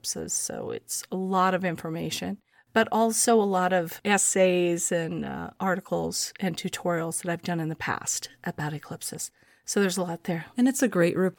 so, it's a lot of information. But also, a lot of essays and uh, articles and tutorials that I've done in the past about eclipses. So, there's a lot there. And it's a great